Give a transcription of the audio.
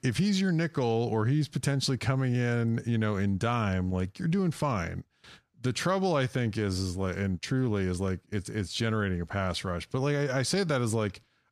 if he's your nickel or he's potentially coming in, you know, in dime, like you're doing fine. The trouble, I think, is is like and truly is like it's it's generating a pass rush. But like I, I say that as like,